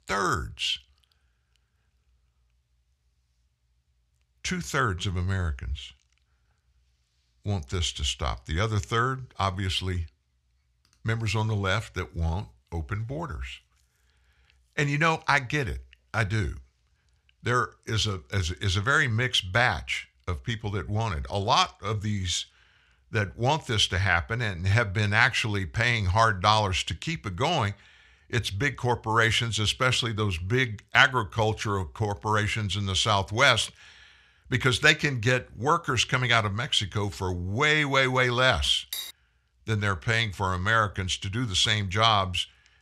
thirds. Two thirds of Americans want this to stop. The other third, obviously, members on the left that want open borders. And you know, I get it. I do. There is a, is a very mixed batch of people that want it. A lot of these that want this to happen and have been actually paying hard dollars to keep it going, it's big corporations, especially those big agricultural corporations in the Southwest, because they can get workers coming out of Mexico for way, way, way less than they're paying for Americans to do the same jobs.